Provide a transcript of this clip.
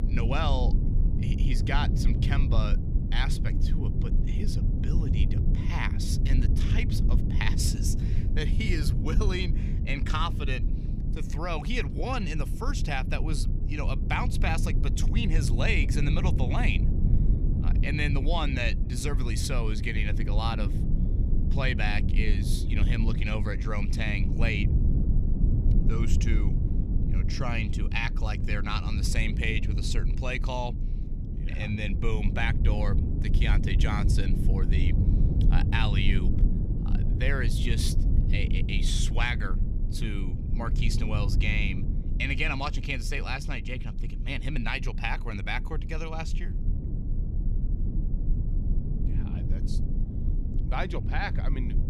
Noel, he's got some Kemba. Aspect to it, but his ability to pass and the types of passes that he is willing and confident to throw. He had one in the first half that was, you know, a bounce pass like between his legs in the middle of the lane. Uh, and then the one that deservedly so is getting, I think, a lot of playback is, you know, him looking over at Jerome Tang late. Those two, you know, trying to act like they're not on the same page with a certain play call. Yeah. And then, boom, backdoor to Keontae Johnson for the uh, alley oop. Uh, there is just a, a, a swagger to Marquise Noel's game. And again, I'm watching Kansas State last night, Jake, and I'm thinking, man, him and Nigel Pack were in the backcourt together last year. Yeah, that's. Nigel Pack, I mean,